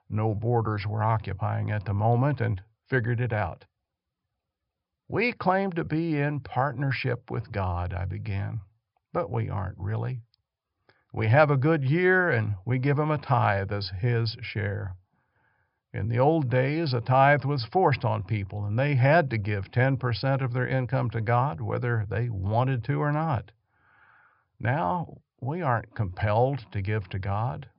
no boarders were occupying at the moment and figured it out. We claim to be in partnership with God, I began, but we aren't really. We have a good year and we give Him a tithe as His share. In the old days, a tithe was forced on people and they had to give 10% of their income to God, whether they wanted to or not. Now, we aren't compelled to give to God.